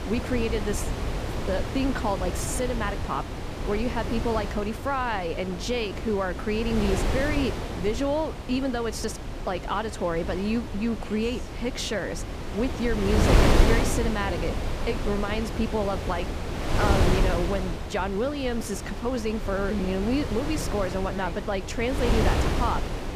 we created this the thing called like cinematic pop where you have people like Cody Fry and Jake who are creating these very visual, even though it's just like auditory, but you you yes. create pictures with your music and it's very cinematic. It it reminds people of like um, you know, when John Williams is composing for, you know, me- movie scores and whatnot, right. but like translating that to pop.